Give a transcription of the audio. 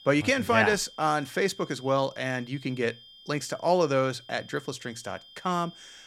But you can oh, yeah. find us on Facebook as well. And you can get links to all of those at driftlessdrinks.com. Uh,